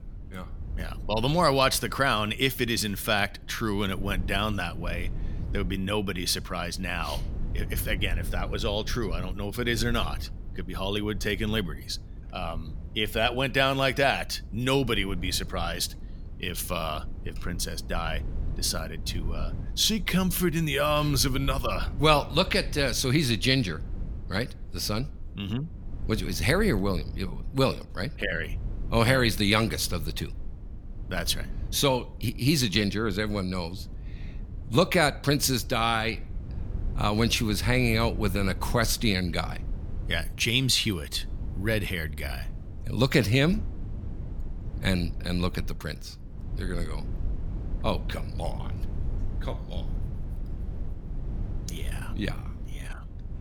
yeah yeah well the more i watch the crown if it is in fact true and it went down that way there would be nobody surprised now if, if again if that was all true i don't know if it is or not it could be hollywood taking liberties um if that went down like that nobody would be surprised if uh if princess di decided to uh Seek comfort in the arms of another. Well, look at uh, so he's a ginger, right? The son. Mm-hmm. Was Harry or William? William, right? Harry. Oh, Harry's the youngest of the two. That's right. So he, he's a ginger, as everyone knows. Look at Princess Di uh, when she was hanging out with an equestrian guy. Yeah, James Hewitt, red-haired guy. And look at him, and and look at the prince. they are gonna go, oh come on. Come on. Yeah. Yeah. Yeah.